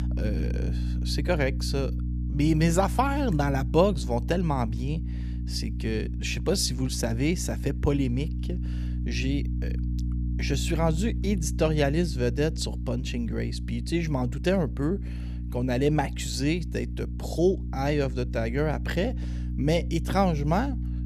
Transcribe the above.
c'est correct, ça. Mais mes affaires dans la boxe vont tellement bien. C'est que, je ne sais pas si vous le savez, ça fait polémique. J'ai... Euh, je suis rendu éditorialiste vedette sur Punching Grace. Puis tu sais, je m'en doutais un peu qu'on allait m'accuser d'être pro Eye of the Tiger après. Mais étrangement,